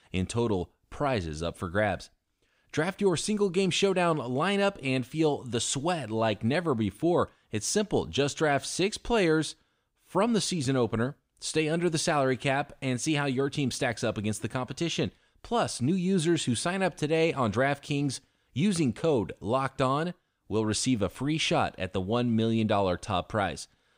in total prizes up for grabs. Draft your single game showdown lineup and feel the sweat like never before. It's simple. Just draft six players from the season opener, stay under the salary cap, and see how your team stacks up against the competition. Plus, new users who sign up today on DraftKings using code LOCKEDON will receive a free shot at the $1 million top prize.